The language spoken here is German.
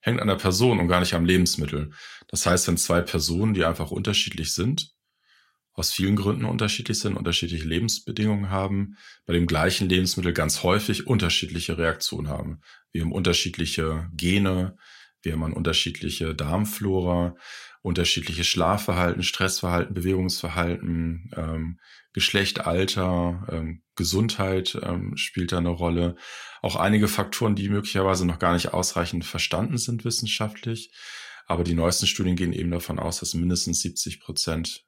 hängt an der Person und gar nicht am Lebensmittel. Das heißt, wenn zwei Personen, die einfach unterschiedlich sind, aus vielen Gründen unterschiedlich sind, unterschiedliche Lebensbedingungen haben, bei dem gleichen Lebensmittel ganz häufig unterschiedliche Reaktionen haben. Wir haben unterschiedliche Gene, wir haben unterschiedliche Darmflora, unterschiedliche Schlafverhalten, Stressverhalten, Bewegungsverhalten, ähm, Geschlecht, Alter, äh, Gesundheit äh, spielt da eine Rolle. Auch einige Faktoren, die möglicherweise noch gar nicht ausreichend verstanden sind wissenschaftlich. Aber die neuesten Studien gehen eben davon aus, dass mindestens 70 Prozent